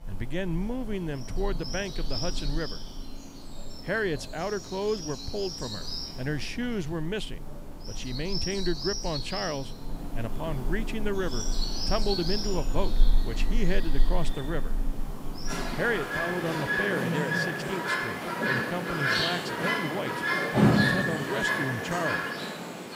and began moving them toward the bank of the Hudson River. Harriet's outer clothes were pulled from her, and her shoes were missing, but she maintained her grip on Charles, and upon reaching the river, tumbled him into a boat, which he headed across the river. Harriet followed on the ferry there at 16th Street, in the company of blacks and whites who were intent on rescuing Charles.